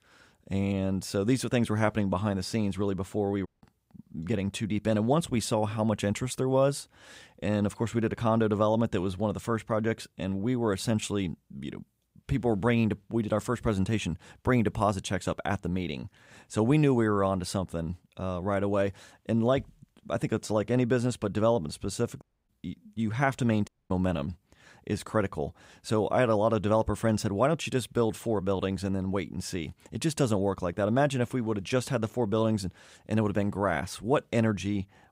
And so these are things that were happening behind the scenes really before we Getting too deep in, and once we saw how much interest there was, and of course we did a condo development that was one of the first projects, and we were essentially, you know, people were bringing. To, we did our first presentation, bringing deposit checks up at the meeting, so we knew we were onto something uh, right away. And like, I think it's like any business, but development specifically, you have to maintain momentum. Is critical. So I had a lot of developer friends said, "Why don't you just build four buildings and then wait and see?" It just doesn't work like that. Imagine if we would have just had the four buildings and, and it would have been grass. What energy